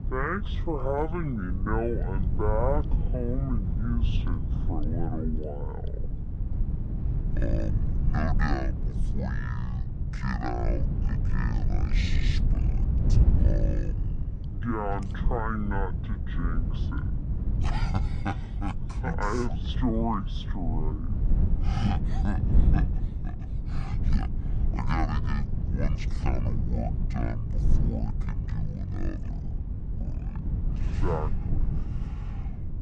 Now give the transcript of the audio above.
Thanks for having me. No, I'm back home in Houston for a little while. Um, no doubt before you get out again, I suspect. Um, yeah, I'm trying not to jinx it. I have stories to write. yeah, I got to get one kind of work done before I can do another, right? Exactly.